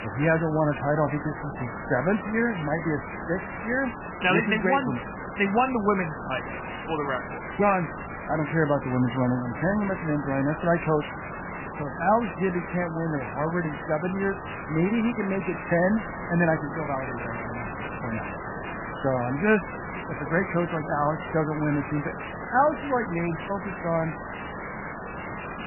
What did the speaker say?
but he hasn't won a title. I think this is his seventh year, might be his sixth year. Now, this they, is they, great won, for me. they won the women's title for the record. John, I don't care about the women's running, I'm caring about the men's running. That's what I coach. So if Alex Gibby can't win at Harvard in seven years, maybe he can make it 10. And then I can feel validated I never won a Cornell. So I'm just if a great coach like Alex doesn't win the team. Alex is like me; he's focused on